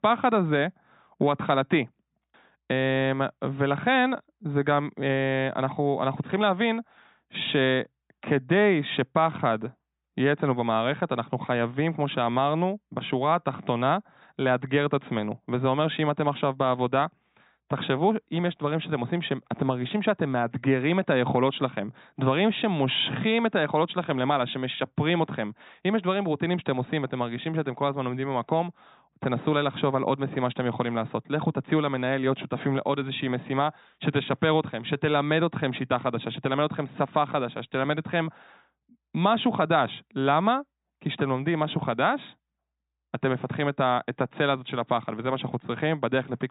הזה הוא התחלתי. ולכן זה גם, אנחנו, אנחנו צריכים להבין שכדי שפחד יהיה אצלנו במערכת, אנחנו חייבים, כמו שאמרנו, בשורה התחתונה, לאתגר את עצמנו. וזה אומר שאם אתם עכשיו בעבודה, תחשבו אם יש דברים שאתם עושים, שאתם מרגישים שאתם מאתגרים את היכולות שלכם. דברים שמושכים את היכולות שלכם למעלה, שמשפרים אתכם. אם יש דברים ברוטינים שאתם עושים, ואתם מרגישים שאתם כל הזמן עומדים במקום, תנסו לחשוב על עוד משימה שאתם יכולים לעשות. לכו תציעו למנהל להיות שותפים לעוד איזושהי משימה שתשפר אתכם, שתלמד אתכם שיטה חדשה, שתלמד אתכם שפה חדשה, שתלמד אתכם משהו חדש. למה? כי שאתם לומדים משהו חדש? אתם מפתחים את, ה, את הצלע הזאת של הפחד, וזה מה שאנחנו צריכים בדרך לפיק